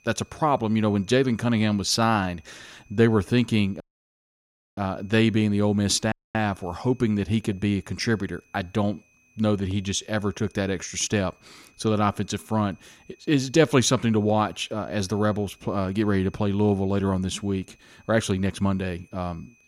that's a problem. You know, when Jalen Cunningham was signed, they were thinking uh, they, being the old Miss staff, were hoping that he could be a contributor. I don't know that he just ever took that extra step. So that offensive front is definitely something to watch uh, as the Rebels uh, get ready to play Louisville later on this week, or actually next Monday. Um,